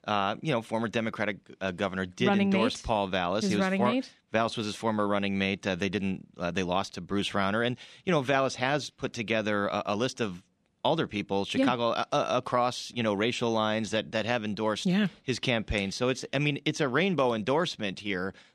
Uh, you know, former Democratic uh, governor did running endorse mate. Paul Vallis. For- Vallis was his former running mate. Uh, they didn't uh, they lost to Bruce Rauner. And, you know, Vallis has put together a, a list of older people, Chicago, yeah. a- a- across, you know, racial lines that that have endorsed yeah. his campaign. So it's I mean, it's a rainbow endorsement here. Uh,